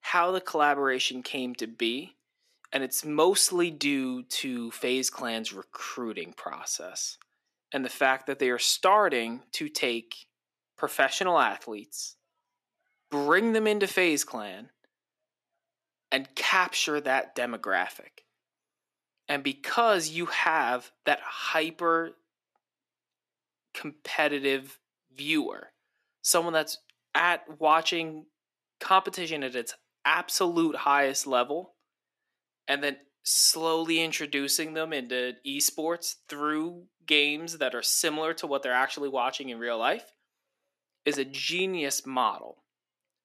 how the collaboration came to be. And it's mostly due to Phase Clan's recruiting process and the fact that they are starting to take professional athletes, bring them into Phase Clan, and capture that demographic. And because you have that hyper competitive viewer, someone that's at watching competition at its absolute highest level, and then slowly introducing them into esports through games that are similar to what they're actually watching in real life, is a genius model.